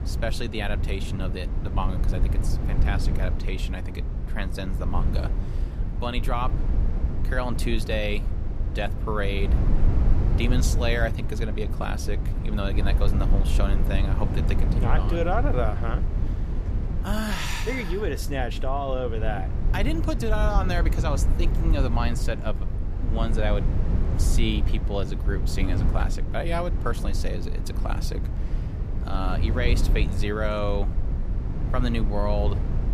especially the adaptation of the, the manga, because I think it's fantastic adaptation. I think it transcends the manga. Bunny Drop, Carol on Tuesday, Death Parade, Demon Slayer. I think is going to be a classic. Even though again that goes in the whole Shonen thing. I hope that they continue. Not on. good out of that, huh? Uh, I figured you would have snatched all over that. I didn't put Dana on there because I was thinking of the mindset of ones that I would see people as a group seeing as a classic. But yeah, I would personally say it's a classic. Uh, Erased, Fate Zero, From the New World,